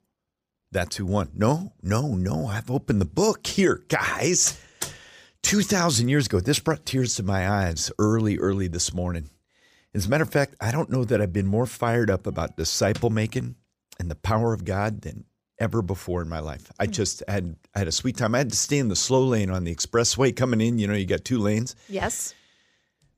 that's who won." No, no, no. I've opened the book here, guys. Two thousand years ago, this brought tears to my eyes early, early this morning. As a matter of fact, I don't know that I've been more fired up about disciple making and the power of God than. Ever before in my life, I just had, I had a sweet time. I had to stay in the slow lane on the expressway coming in. You know, you got two lanes. Yes.